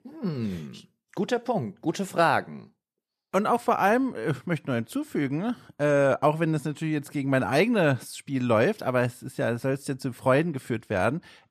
Guter Punkt, gute Fragen. Und auch vor allem, ich möchte nur hinzufügen, äh, auch wenn das natürlich jetzt gegen mein eigenes Spiel läuft, aber es ist ja soll es ja zu Freuden geführt werden.